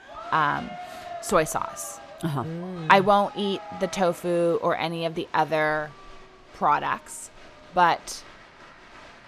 um, soy sauce. Uh-huh. Mm. I won't eat the tofu or any of the other products, but